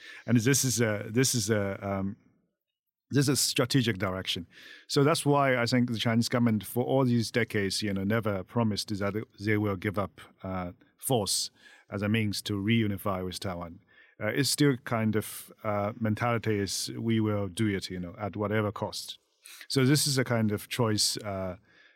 And this is a this is a um, this is a strategic direction. So that's why I think the Chinese government, for all these decades, you know, never promised that they will give up uh, force as a means to reunify with Taiwan. Uh, it's still kind of uh, mentality is we will do it, you know, at whatever cost. So this is a kind of choice. Uh,